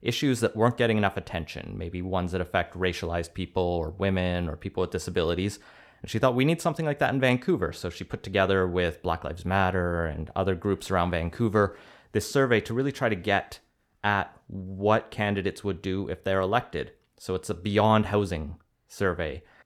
issues that weren't getting enough attention, maybe ones that affect racialized people or women or people with disabilities. And she thought we need something like that in Vancouver. So she put together with Black Lives Matter and other groups around Vancouver this survey to really try to get at what candidates would do if they're elected. So it's a beyond housing survey.